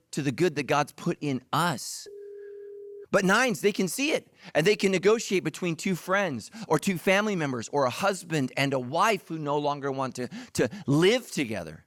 to the good that God's put in us. But nines, they can see it, and they can negotiate between two friends, or two family members, or a husband and a wife who no longer want to, to live together.